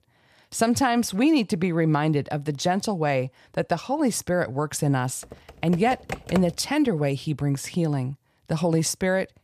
Sometimes we need to be reminded of the gentle way that the Holy Spirit works in us. And yet, in the tender way he brings healing, the Holy Spirit